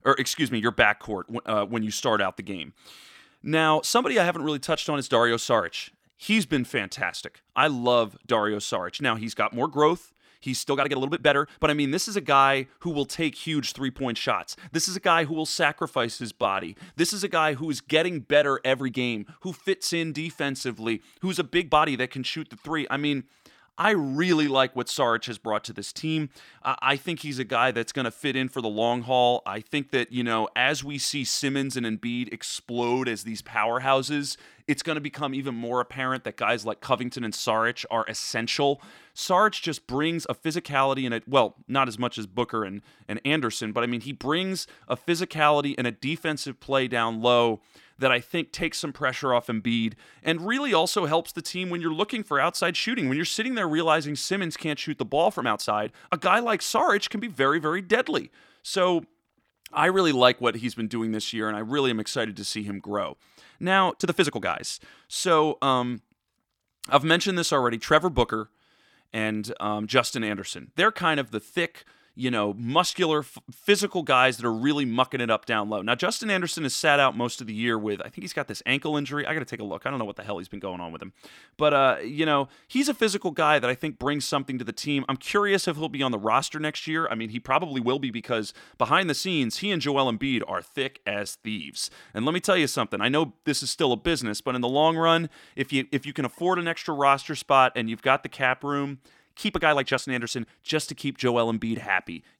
or excuse me, your back court uh, when you start out the game. Now, somebody I haven't really touched on is Dario Saric. He's been fantastic. I love Dario Saric. Now, he's got more growth. He's still got to get a little bit better. But I mean, this is a guy who will take huge three point shots. This is a guy who will sacrifice his body. This is a guy who is getting better every game, who fits in defensively, who's a big body that can shoot the three. I mean, I really like what Sarich has brought to this team. I think he's a guy that's going to fit in for the long haul. I think that you know, as we see Simmons and Embiid explode as these powerhouses, it's going to become even more apparent that guys like Covington and Saric are essential. Saric just brings a physicality and well, not as much as Booker and and Anderson, but I mean, he brings a physicality and a defensive play down low. That I think takes some pressure off Embiid and really also helps the team when you're looking for outside shooting. When you're sitting there realizing Simmons can't shoot the ball from outside, a guy like Saric can be very, very deadly. So I really like what he's been doing this year, and I really am excited to see him grow. Now to the physical guys. So um, I've mentioned this already: Trevor Booker and um, Justin Anderson. They're kind of the thick. You know, muscular, physical guys that are really mucking it up down low. Now, Justin Anderson has sat out most of the year with, I think he's got this ankle injury. I got to take a look. I don't know what the hell he's been going on with him. But uh, you know, he's a physical guy that I think brings something to the team. I'm curious if he'll be on the roster next year. I mean, he probably will be because behind the scenes, he and Joel Embiid are thick as thieves. And let me tell you something. I know this is still a business, but in the long run, if you if you can afford an extra roster spot and you've got the cap room keep a guy like Justin Anderson just to keep Joel Embiid happy.